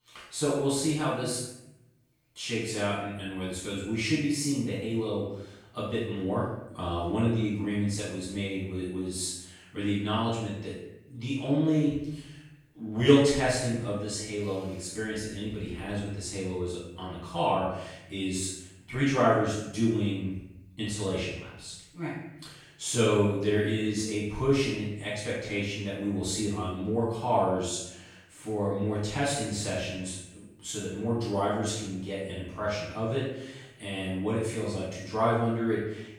So we'll see how this shakes out and, and where this goes. We should be seeing the halo a bit more. Uh, one of the agreements that was made was, or the acknowledgement that the only real testing of this halo and experience that anybody has with this halo is on the car is three drivers doing installation laps. Right. So there is a push and an expectation that we will see it on more cars for more testing sessions so that more drivers can get an impression of it and what it feels like to drive under it